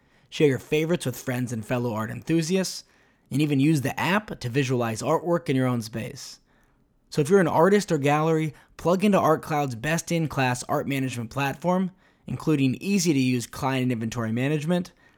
share your favorites with friends and fellow art enthusiasts, and even use the app to visualize artwork in your own space. So, if you're an artist or gallery, plug into ArtCloud's best in class art management platform, including easy to use client inventory management,